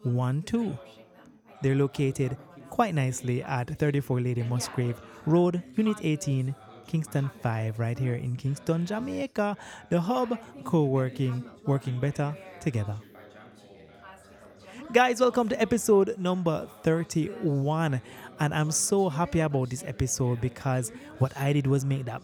They're located. Quite nicely at 34 Lady Musgrave Road, Unit 18, Kingston 5, right here in Kingston, Jamaica. The Hub, co-working, working better together. Guys, welcome to episode number 31. And I'm so happy about this episode because what I did was make that